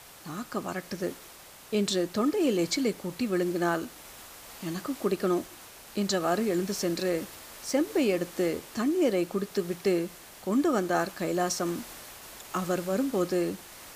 நாக்க வரட்டுது என்று தொண்டையில் எச்சிலை கூட்டி விழுங்கினாள் எனக்கும் குடிக்கணும் என்றவாறு எழுந்து சென்று செம்பை எடுத்து தண்ணீரை குடித்து விட்டு கொண்டு வந்தார் கைலாசம் அவர் வரும்போது